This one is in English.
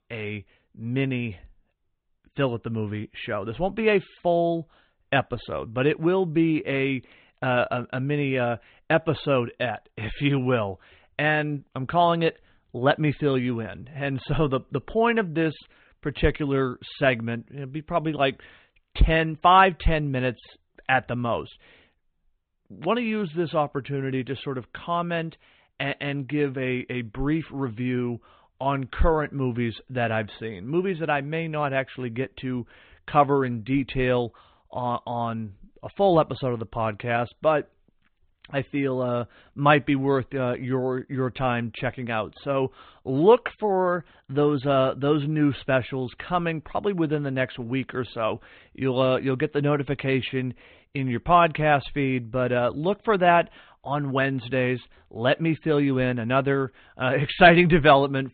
a mini fill at the movie show. This won't be a full episode, but it will be a uh, a, a mini uh, episode at, if you will, and i'm calling it let me fill you in. and so the, the point of this particular segment, it'll be probably like 10, five, 10 minutes at the most. want to use this opportunity to sort of comment a- and give a, a brief review on current movies that i've seen, movies that i may not actually get to cover in detail on. on a full episode of the podcast, but. I feel uh, might be worth uh, your your time checking out. So look for those uh, those new specials coming probably within the next week or so. You'll uh, you'll get the notification in your podcast feed, but uh, look for that on Wednesdays. Let me fill you in. Another uh, exciting development